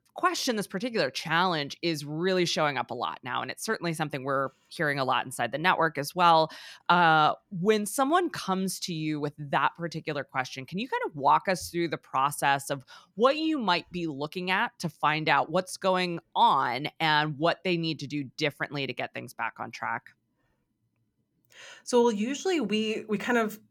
Question: This particular challenge is really showing up a lot now, and it's certainly something we're hearing a lot inside the network as well. Uh, when someone comes to you with that particular question, can you kind of walk us through the process of what you might be looking at to find out what's going on and what they need to do differently to get things back on track? So well, usually we we kind of